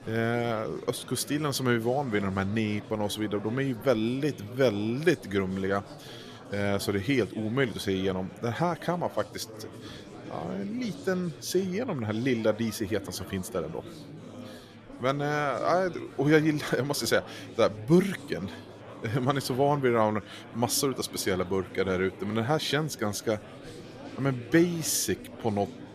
Östkuststilen som är ju van vid, de här niporna och så vidare, och de är ju väldigt, väldigt grumliga. Så det är helt omöjligt att se igenom. Den här kan man faktiskt ja, en liten se igenom den här lilla disigheten som mm. finns där ändå. Men och jag gillar, jag måste säga, här, burken. Man är så van vid att ha massor av speciella burkar där ute. Men den här känns ganska ja, men basic på något